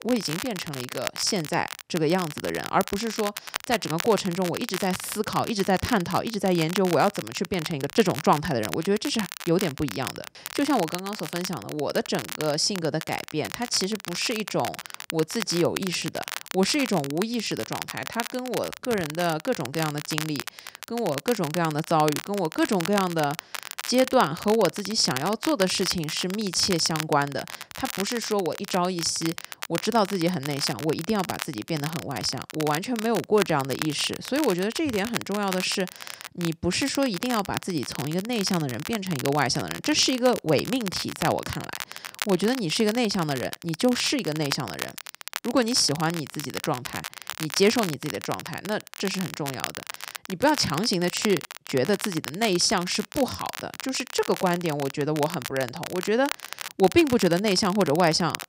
我已经变成了一个现在这个样子的人，而不是说在整个过程中我一直在思考、一直在探讨、一直在研究我要怎么去变成一个这种状态的人。我觉得这是有点不一样的。就像我刚刚所分享的，我的整个性格的改变，它其实不是一种我自己有意识的，我是一种无意识的状态。它跟我个人的各种各样的经历，跟我各种各样的遭遇，跟我各种各样的。阶段和我自己想要做的事情是密切相关的，他不是说我一朝一夕，我知道自己很内向，我一定要把自己变得很外向，我完全没有过这样的意识。所以我觉得这一点很重要的是，你不是说一定要把自己从一个内向的人变成一个外向的人，这是一个伪命题。在我看来，我觉得你是一个内向的人，你就是一个内向的人。如果你喜欢你自己的状态，你接受你自己的状态，那这是很重要的。你不要强行的去。觉得自己的内向是不好的，就是这个观点，我觉得我很不认同。我觉得我并不觉得内向或者外向